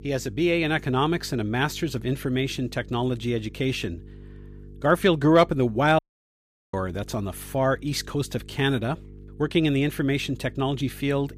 He has a BA in economics and a master's of information technology education. Garfield grew up in the wilds Labrador, that's on the far east coast of Canada, working in the information technology field